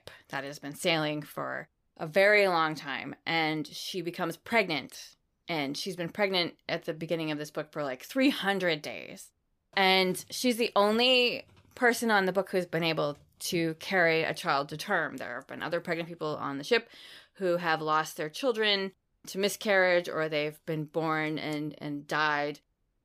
that has been sailing for a very long time. And she becomes pregnant. And she's been pregnant at the beginning of this book for like 300 days. And she's the only person on the book who's been able to carry a child to term there have been other pregnant people on the ship who have lost their children to miscarriage or they've been born and and died